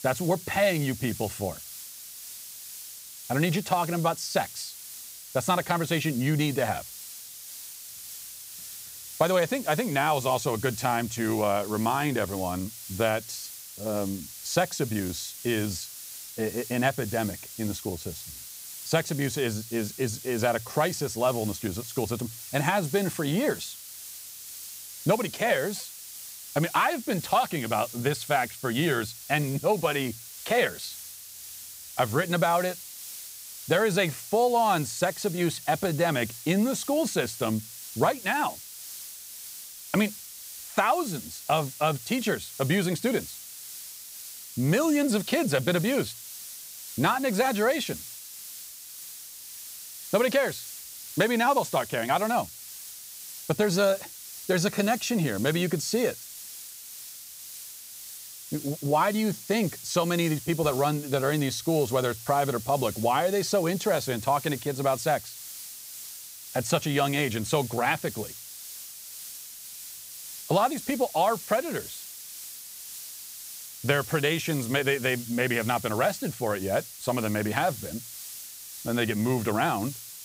That's what we're paying you people for. I don't need you talking to him about sex. That's not a conversation you need to have. By the way, I think, I think now is also a good time to uh, remind everyone that um, sex abuse is a, a, an epidemic in the school system. Sex abuse is, is, is, is at a crisis level in the school system and has been for years. Nobody cares. I mean, I've been talking about this fact for years and nobody cares. I've written about it. There is a full on sex abuse epidemic in the school system right now. I mean, thousands of, of teachers abusing students. Millions of kids have been abused. Not an exaggeration. Nobody cares. Maybe now they'll start caring. I don't know. But there's a there's a connection here. Maybe you could see it. Why do you think so many of these people that run that are in these schools, whether it's private or public, why are they so interested in talking to kids about sex at such a young age and so graphically? A lot of these people are predators. Their predations, may, they, they maybe have not been arrested for it yet. Some of them maybe have been. Then they get moved around.